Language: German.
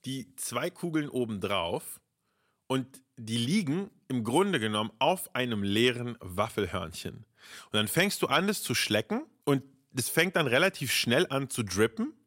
die zwei Kugeln oben drauf. Und die liegen im Grunde genommen auf einem leeren Waffelhörnchen. Und dann fängst du an, das zu schlecken. Und das fängt dann relativ schnell an zu drippen.